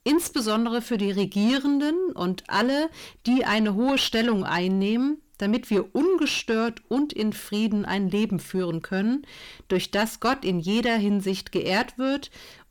insbesondere für die Regierenden und alle, die eine hohe Stellung einnehmen, damit wir ungestört und in Frieden ein Leben führen können, durch das Gott in jeder Hinsicht geehrt wird